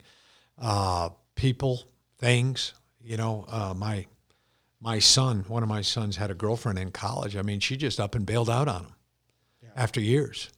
uh, people things, you know uh my my son, one of my sons had a girlfriend in college. I mean, she just up and bailed out on him yeah. after years.